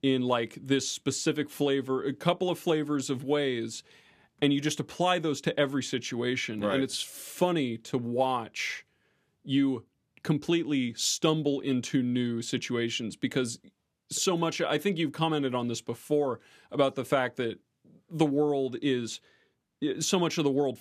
in like this specific flavor, a couple of flavors of ways and you just apply those to every situation right. and it's funny to watch you completely stumble into new situations because so much I think you've commented on this before about the fact that the world is so much of the world